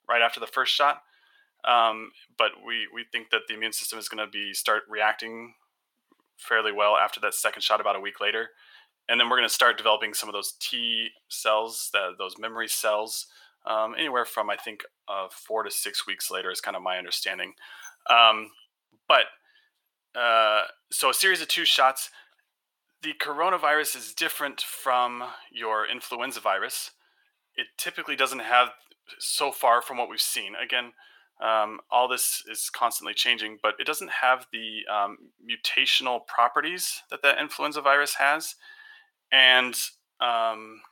right after the first shot um, but we we think that the immune system is going to be start reacting fairly well after that second shot about a week later and then we're going to start developing some of those T cells, the, those memory cells, um, anywhere from, I think, uh, four to six weeks later, is kind of my understanding. Um, but uh, so a series of two shots. The coronavirus is different from your influenza virus. It typically doesn't have so far from what we've seen. Again, um, all this is constantly changing, but it doesn't have the um, mutational properties that that influenza virus has and um,